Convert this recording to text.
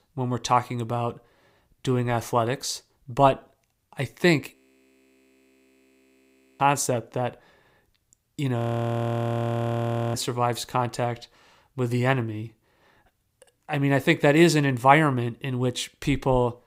when we're talking about doing athletics. But I think concept that you know, plan survives contact with the enemy. I mean, I think that is an environment in which people